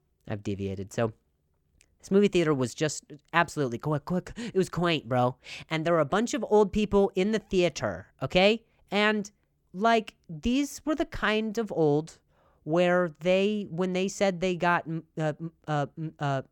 I've deviated. So, this movie theater was just absolutely quick, quick. It was quaint, bro. And there were a bunch of old people in the theater, okay? And, like, these were the kind of old. Where they when they said they got uh, uh, uh,